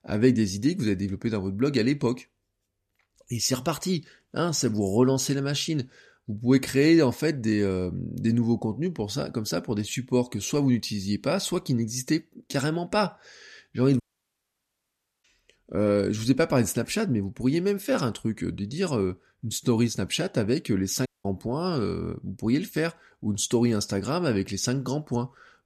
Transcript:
avec des idées que vous avez développées dans votre blog à l'époque. Et c'est reparti, hein Ça vous relancez la machine. Vous pouvez créer en fait des, euh, des nouveaux contenus pour ça, comme ça pour des supports que soit vous n'utilisiez pas, soit qui n'existaient carrément pas. J'ai envie de euh je vous ai pas parlé de Snapchat, mais vous pourriez même faire un truc euh, de dire euh, une story Snapchat avec euh, les cinq grands points. Euh, vous pourriez le faire ou une story Instagram avec les cinq grands points.